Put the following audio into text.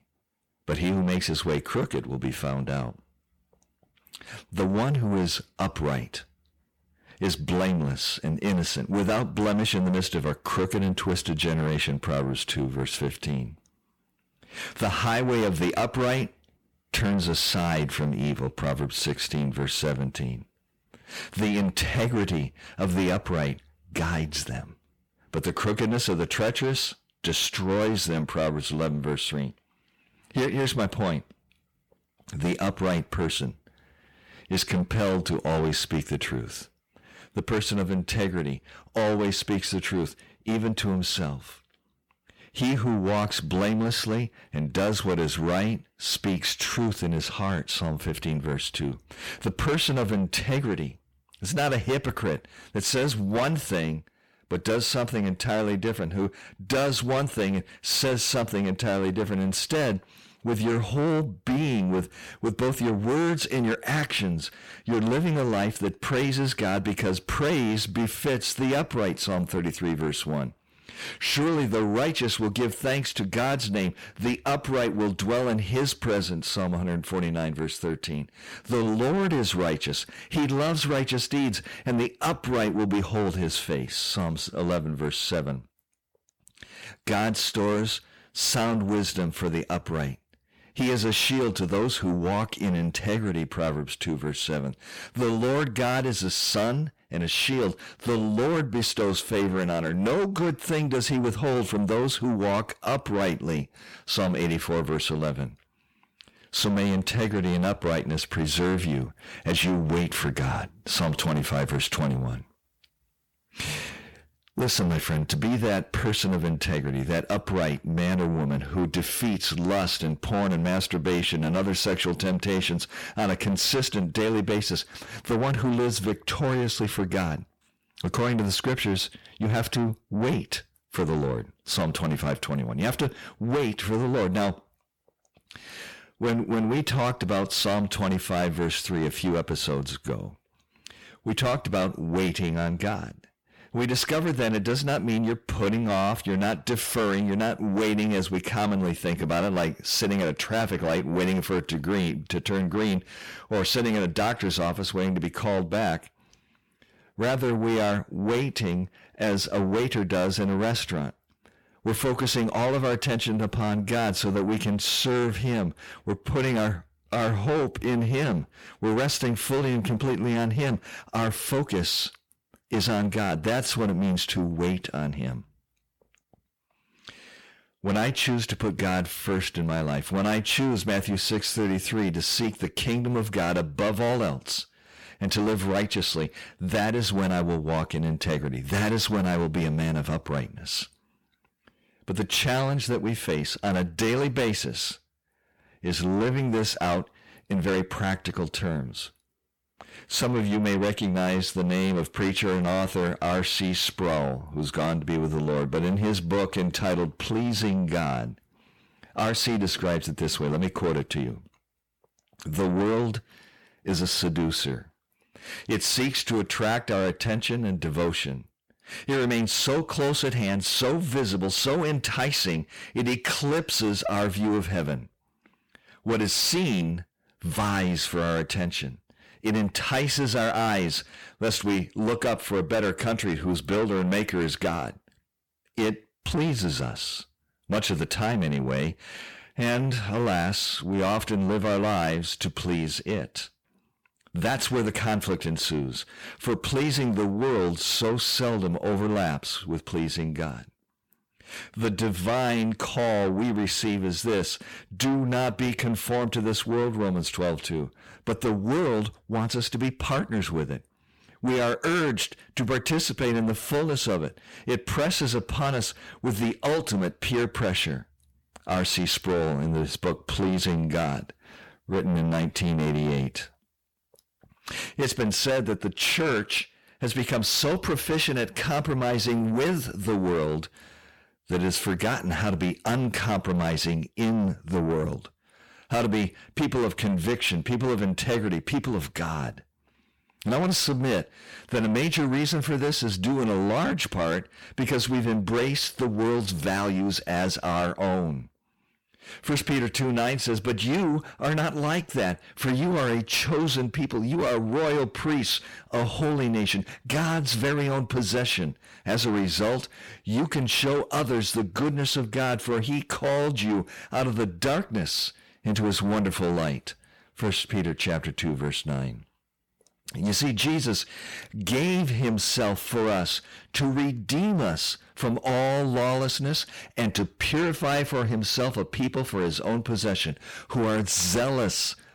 but he who makes his way crooked will be found out the one who is upright is blameless and innocent without blemish in the midst of a crooked and twisted generation proverbs two verse fifteen the highway of the upright turns aside from evil proverbs sixteen verse seventeen the integrity of the upright guides them but the crookedness of the treacherous. Destroys them, Proverbs 11, verse 3. Here, here's my point the upright person is compelled to always speak the truth. The person of integrity always speaks the truth, even to himself. He who walks blamelessly and does what is right speaks truth in his heart, Psalm 15, verse 2. The person of integrity is not a hypocrite that says one thing. But does something entirely different. Who does one thing and says something entirely different. Instead, with your whole being, with, with both your words and your actions, you're living a life that praises God because praise befits the upright Psalm 33, verse 1. Surely the righteous will give thanks to God's name; the upright will dwell in His presence. Psalm 149, verse 13. The Lord is righteous; He loves righteous deeds, and the upright will behold His face. Psalms 11, verse 7. God stores sound wisdom for the upright; He is a shield to those who walk in integrity. Proverbs 2, verse 7. The Lord God is a sun. And a shield, the Lord bestows favor and honor. No good thing does he withhold from those who walk uprightly. Psalm 84, verse 11. So may integrity and uprightness preserve you as you wait for God. Psalm 25, verse 21. Listen, my friend, to be that person of integrity, that upright man or woman who defeats lust and porn and masturbation and other sexual temptations on a consistent daily basis, the one who lives victoriously for God. According to the scriptures, you have to wait for the Lord. Psalm 25, 21. You have to wait for the Lord. Now, when when we talked about Psalm 25, verse 3 a few episodes ago, we talked about waiting on God we discovered then it does not mean you're putting off you're not deferring you're not waiting as we commonly think about it like sitting at a traffic light waiting for it to green to turn green or sitting in a doctor's office waiting to be called back rather we are waiting as a waiter does in a restaurant we're focusing all of our attention upon god so that we can serve him we're putting our our hope in him we're resting fully and completely on him our focus is on God. That's what it means to wait on Him. When I choose to put God first in my life, when I choose, Matthew 6 33, to seek the kingdom of God above all else and to live righteously, that is when I will walk in integrity. That is when I will be a man of uprightness. But the challenge that we face on a daily basis is living this out in very practical terms. Some of you may recognize the name of preacher and author R.C. Sproul, who's gone to be with the Lord. But in his book entitled Pleasing God, R.C. describes it this way. Let me quote it to you. The world is a seducer. It seeks to attract our attention and devotion. It remains so close at hand, so visible, so enticing. It eclipses our view of heaven. What is seen vies for our attention it entices our eyes lest we look up for a better country whose builder and maker is God it pleases us much of the time anyway and alas we often live our lives to please it that's where the conflict ensues for pleasing the world so seldom overlaps with pleasing God the divine call we receive is this do not be conformed to this world romans 12:2 but the world wants us to be partners with it. We are urged to participate in the fullness of it. It presses upon us with the ultimate peer pressure. R. C. Sproul, in this book *Pleasing God*, written in 1988, it's been said that the church has become so proficient at compromising with the world that it has forgotten how to be uncompromising in the world how to be people of conviction people of integrity people of god and i want to submit that a major reason for this is due in a large part because we've embraced the world's values as our own. first peter two nine says but you are not like that for you are a chosen people you are royal priests a holy nation god's very own possession as a result you can show others the goodness of god for he called you out of the darkness into his wonderful light. 1 Peter chapter 2 verse 9. You see Jesus gave himself for us to redeem us from all lawlessness and to purify for himself a people for his own possession who are zealous